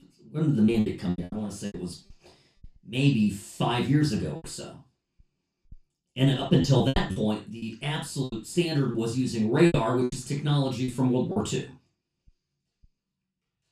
when did the mandate come down? I want to say it was maybe five years ago or so. And up until that point, the absolute standard was using radar, which is technology from World War II.